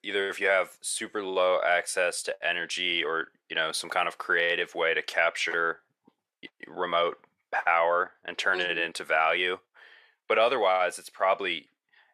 either if you have super low access to energy or, you know, some kind of creative way to capture remote power and turn it into value. But otherwise it's probably